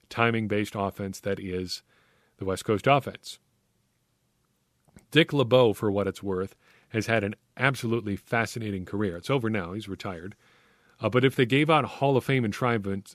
timing based offense that is the West Coast offense. Dick LeBeau, for what it's worth, has had an absolutely fascinating career. It's over now, he's retired. Uh, but if they gave out Hall of Fame